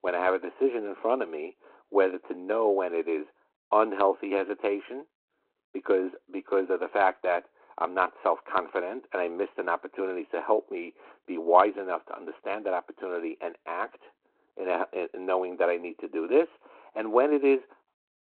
when I have a decision in front of me, whether to know when it is unhealthy hesitation, because, because of the fact that I'm not self confident and I missed an opportunity to help me be wise enough to understand that opportunity and act in, a, in knowing that I need to do this and when it is